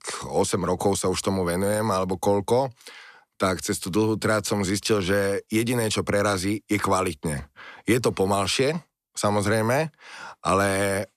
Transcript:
k 8 rokov sa už tomu venujem, alebo koľko, tak cestu tú dlhú trácom som zistil, že jediné, čo prerazí, je kvalitne. Je to pomalšie, samozrejme, ale